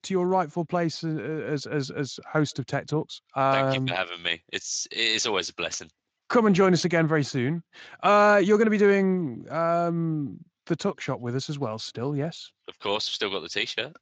to your rightful place as as, as host of Tech Talks. Thank um, you for having me. It's it's always a blessing. Come and join us again very soon. Uh You're going to be doing um the Tuck Shop with us as well. Still, yes. Of course, have still got the T-shirt.